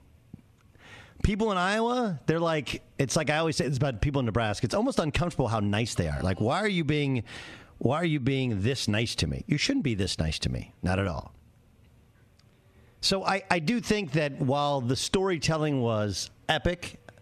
People in Iowa, they're like, it's like I always say, it's about people in Nebraska. It's almost uncomfortable how nice they are. Like, why are you being why are you being this nice to me you shouldn't be this nice to me not at all so i, I do think that while the storytelling was epic uh,